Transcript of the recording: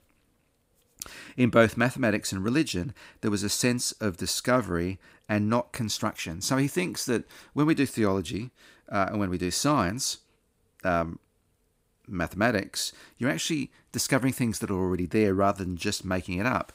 In both mathematics and religion, there was a sense of discovery and not construction. So he thinks that when we do theology uh, and when we do science, um, mathematics, you're actually discovering things that are already there rather than just making it up.